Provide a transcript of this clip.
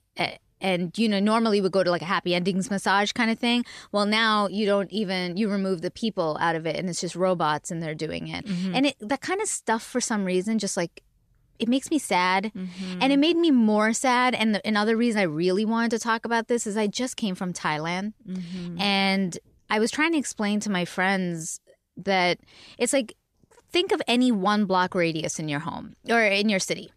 at, and you know, normally you would go to like a happy endings massage kind of thing. Well, now you don't even you remove the people out of it, and it's just robots, and they're doing it. Mm-hmm. And it that kind of stuff for some reason just like it makes me sad, mm-hmm. and it made me more sad. And the, another reason I really wanted to talk about this is I just came from Thailand, mm-hmm. and I was trying to explain to my friends that it's like think of any one block radius in your home or in your city,